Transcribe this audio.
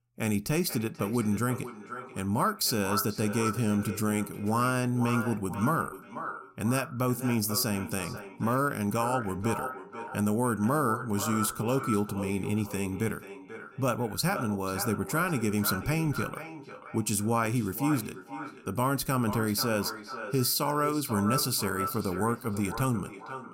and he tasted it but wouldn't drink it. And Mark says that they gave him to drink wine mingled with myrrh, and that both means the same thing. Myrrh and gall were bitter, and the word myrrh was used colloquial to mean anything bitter. But what was happening was they were trying to give him some painkiller. Which is why he refused it. The Barnes commentary says, His sorrows were necessary for the work of the atonement,